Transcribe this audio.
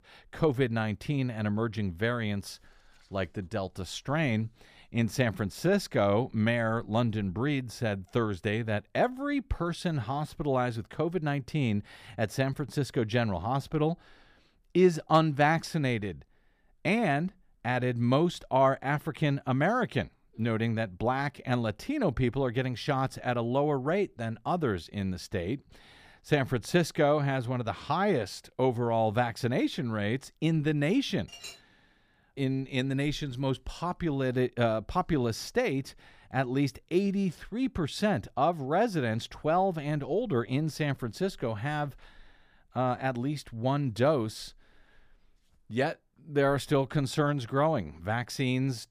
COVID 19 and emerging variants like the Delta strain. In San Francisco, Mayor London Breed said Thursday that every person hospitalized with COVID 19 at San Francisco General Hospital. Is unvaccinated and added, most are African American, noting that black and Latino people are getting shots at a lower rate than others in the state. San Francisco has one of the highest overall vaccination rates in the nation. In, in the nation's most populate, uh, populous state, at least 83% of residents 12 and older in San Francisco have uh, at least one dose yet there are still concerns growing vaccines